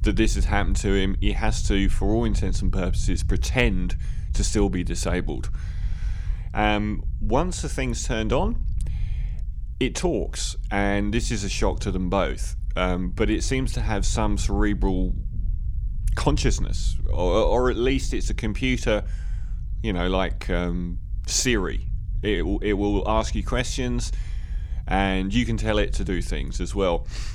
That this has happened to him He has to for all intents and purposes Pretend to still be disabled um, Once the thing's turned on It talks And this is a shock to them both um, But it seems to have some Cerebral... Consciousness, or, or at least it's a computer. You know, like um, Siri, it will, it will ask you questions, and you can tell it to do things as well.